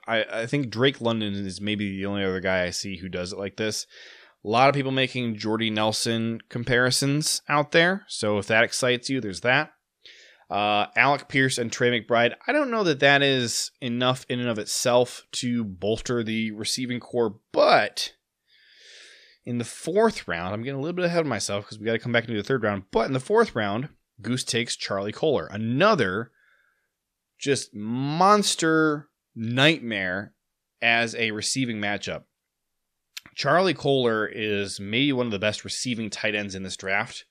I, I think Drake London is maybe the only other guy I see who does it like this. A lot of people making Jordy Nelson comparisons out there, so if that excites you, there's that. Uh, Alec Pierce and Trey McBride. I don't know that that is enough in and of itself to bolster the receiving core, but in the fourth round, I'm getting a little bit ahead of myself because we got to come back into the third round. But in the fourth round. Goose takes Charlie Kohler. Another just monster nightmare as a receiving matchup. Charlie Kohler is maybe one of the best receiving tight ends in this draft.